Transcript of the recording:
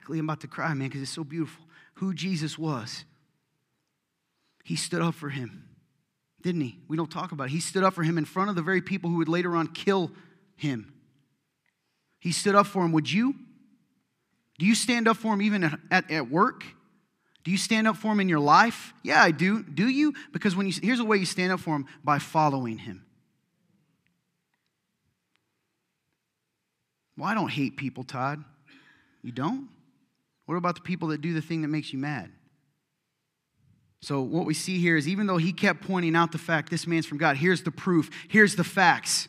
I'm about to cry, man, because it's so beautiful, who Jesus was, he stood up for him, didn't he? We don't talk about it. He stood up for him in front of the very people who would later on kill him. He stood up for him. Would you? Do you stand up for him even at, at work? Do you stand up for him in your life? Yeah, I do. Do you? Because when you, here's a way you stand up for him by following him. Well, I don't hate people, Todd. You don't? What about the people that do the thing that makes you mad? So, what we see here is even though he kept pointing out the fact this man's from God, here's the proof, here's the facts.